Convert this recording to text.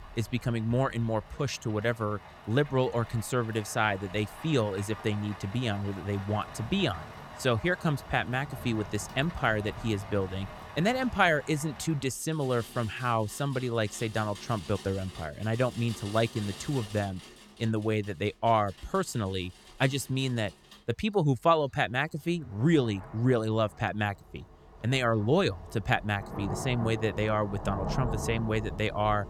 is becoming more and more pushed to whatever liberal or conservative side that they feel is if they need to be on or that they want to be on. So here comes Pat McAfee with this empire that he is building. And that empire isn't too dissimilar from how somebody like, say, Donald Trump built their empire. And I don't mean to liken the two of them in the way that they are personally. I just mean that the people who follow Pat McAfee really, really love Pat McAfee. And they are loyal to Pat McAfee the same way that they are with Donald Trump, the same way that they are